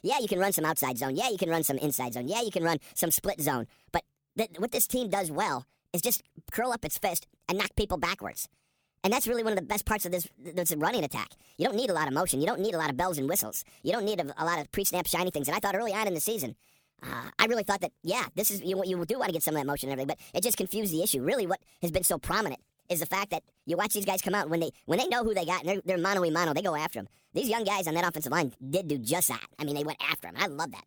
Yeah, you can run some outside zone. Yeah, you can run some inside zone. Yeah, you can run some split zone what this team does well is just curl up its fist and knock people backwards, and that's really one of the best parts of this. This running attack—you don't need a lot of motion, you don't need a lot of bells and whistles, you don't need a, a lot of pre-snap shiny things. And I thought early on in the season, uh, I really thought that yeah, this is you—you you do want to get some of that motion and everything, but it just confused the issue. Really, what has been so prominent is the fact that. You watch these guys come out and when they when they know who they got and they're are mano e mano. They go after them. These young guys on that offensive line did do just that. I mean, they went after them, and I love that